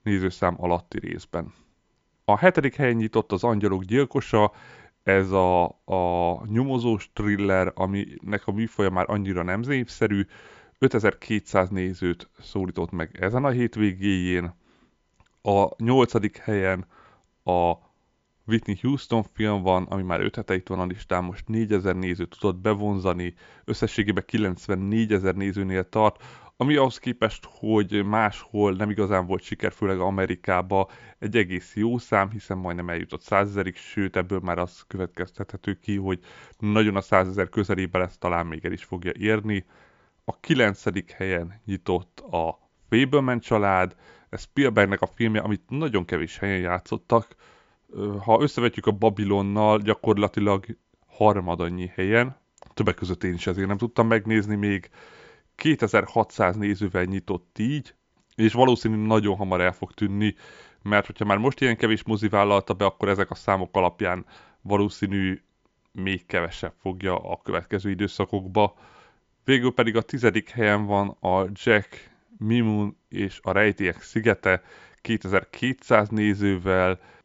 nézőszám alatti részben. A hetedik helyen nyitott az Angyalok Gyilkosa, ez a, a nyomozós thriller, aminek a műfolya már annyira nemzépszerű, 5200 nézőt szólított meg ezen a hétvégéjén. A nyolcadik helyen a Whitney Houston film van, ami már öt hete itt van a listán, most 4000 nézőt tudott bevonzani, összességében 94000 nézőnél tart, ami ahhoz képest, hogy máshol nem igazán volt siker, főleg Amerikában, egy egész jó szám, hiszen majdnem eljutott százezerig, sőt, ebből már az következtethető ki, hogy nagyon a százezer közelében ezt talán még el is fogja érni. A kilencedik helyen nyitott a Fableman család, ez Spielbergnek a filmje, amit nagyon kevés helyen játszottak. Ha összevetjük a Babilonnal, gyakorlatilag harmad annyi helyen, többek között én is ezért nem tudtam megnézni még. 2600 nézővel nyitott így, és valószínűleg nagyon hamar el fog tűnni, mert hogyha már most ilyen kevés mozi vállalta be, akkor ezek a számok alapján valószínű még kevesebb fogja a következő időszakokba. Végül pedig a tizedik helyen van a Jack, Mimun és a Rejtiek szigete 2200 nézővel.